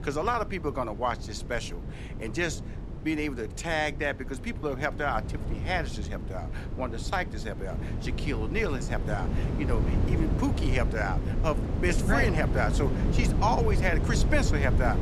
a lot of people are going to watch this special and just. Being able to tag that because people have helped her out. Tiffany Haddish has helped her out. Wanda Sykes has helped her out. Shaquille O'Neal has helped her out. You know, even Pookie helped her out. Her f- best friend helped her out. So she's always had it. Chris Spencer helped her out.